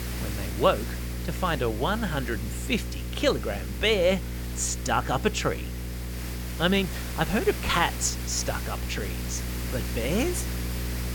when they woke to find a 150 kilogram bear stuck up a tree. I mean, I've heard of cats stuck up trees, but bears?